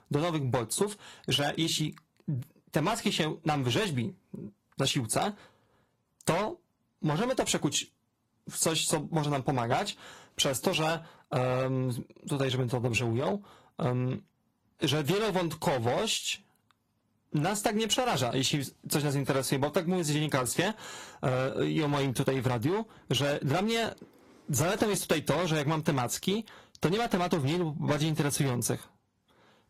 do nowych bodźców, że jeśli te maski się nam wyrzeźbi na siłce, to możemy to przekuć w coś, co może nam pomagać, przez to, że tutaj żebym to dobrze ujął, że wielowątkowość nas tak nie przeraża. Jeśli coś nas interesuje, bo tak mówię w dziennikarstwie i o moim tutaj w radiu, że dla mnie. Zaletą jest tutaj to, że jak mam temacki, to nie ma tematów mniej lub bardziej interesujących.